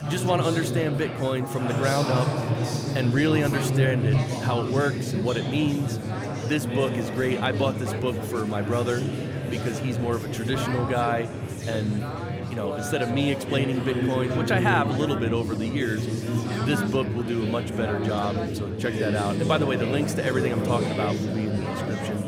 you just want to understand Bitcoin from the ground up and really understand it how it works and what it means this book is great i bought this book for my brother because he's more of a traditional guy and you know instead of me explaining bitcoin which i have a little bit over the years this book will do a much better job so check that out and by the way the links to everything i'm talking about will be in the description